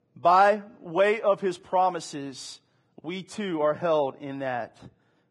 by way of His promises. We too are held in that,